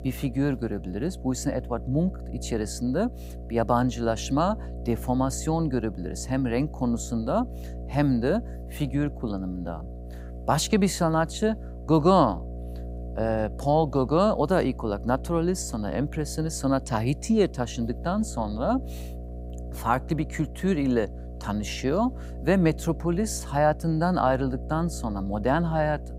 bir figür görebiliriz. Bu ise Edward Munch içerisinde bir yabancılaşma, deformasyon görebiliriz hem renk konusunda hem de figür kullanımında. Başka bir sanatçı, Gauguin, Paul Gauguin, o da ilk olarak naturalist sonra impresist sonra Tahiti'ye taşındıktan sonra farklı bir kültür ile tanışıyor ve Metropolis hayatından ayrıldıktan sonra modern hayat